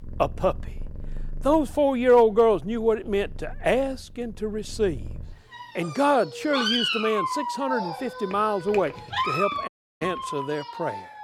a puppy. Those four year old girls knew what it meant to ask and to receive. And God surely used a man 650 miles away to help answer their prayer.